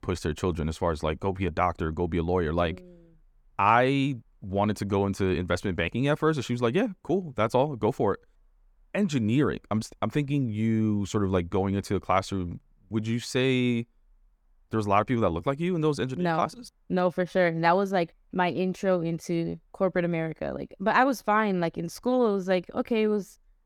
push their children as far as, like, go be a doctor, go be a lawyer. Like, I wanted to go into investment banking at first. And so she was like, yeah, cool. That's all. Go for it. Engineering. I'm, I'm thinking you sort of, like, going into the classroom. Would you say... There's a lot of people that look like you in those engineering no. classes. No, for sure. And That was like my intro into corporate America, like. But I was fine like in school. It was like, okay, it was